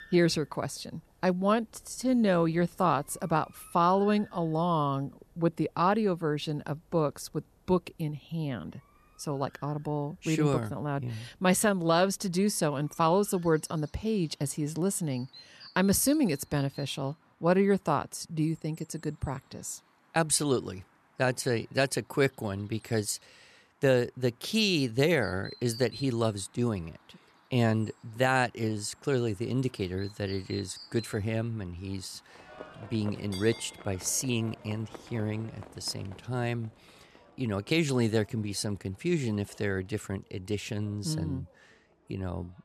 Here's her question. I want to know your thoughts about following along with the audio version of books with book in hand. So like Audible, reading sure. books out loud. Yeah. My son loves to do so and follows the words on the page as he's listening. I'm assuming it's beneficial. What are your thoughts? Do you think it's a good practice? Absolutely. That's a that's a quick one because the the key there is that he loves doing it and that is clearly the indicator that it is good for him and he's being enriched by seeing and hearing at the same time you know occasionally there can be some confusion if there are different editions mm-hmm. and you know